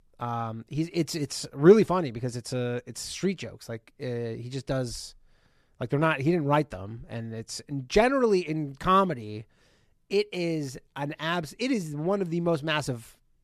Um, he's it's it's really funny because it's a it's street jokes like uh, he just does like they're not he didn't write them and it's and generally in comedy it is an abs it is one of the most massive